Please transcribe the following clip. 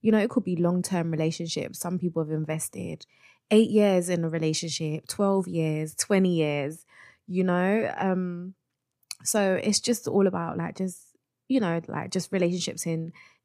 you know it could be long term relationships some people have invested 8 years in a relationship 12 years 20 years you know um so it's just all about like just you know like just relationships in